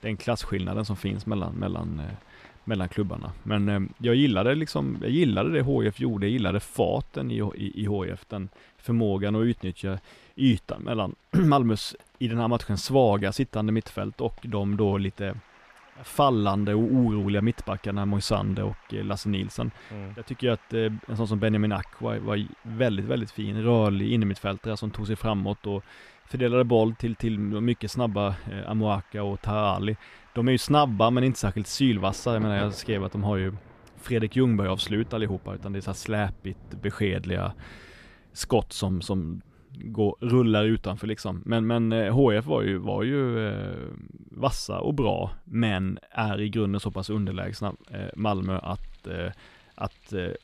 den klasskillnaden som finns mellan, mellan, mellan klubbarna. Men jag gillade liksom, jag gillade det HF gjorde, jag gillade faten i, i, i HF, den förmågan att utnyttja ytan mellan Malmös, i den här matchen, svaga sittande mittfält och de då lite Fallande och oroliga mittbackarna Moisander och Lasse Nilsson. Mm. Jag tycker att en sån som Benjamin Ack var väldigt, väldigt fin. Rörlig innermittfältare som tog sig framåt och fördelade boll till, till mycket snabba Amoaka och Tarali. De är ju snabba men inte särskilt sylvassare. Jag menar, jag skrev att de har ju Fredrik Ljungberg-avslut allihopa utan det är så här släpigt beskedliga skott som, som går, rullar utanför liksom. Men men HF var ju, var ju eh, vassa och bra, men är i grunden så pass underlägsna eh, Malmö att eh, att